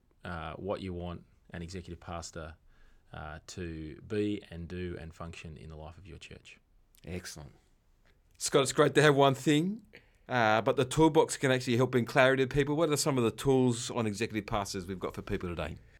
what you want an executive pastor uh, to be and do and function in the life of your church. Excellent. Scott, it's great to have one thing, uh, but the toolbox can actually help in clarity to people. What are some of the tools on executive pastors we've got for people today?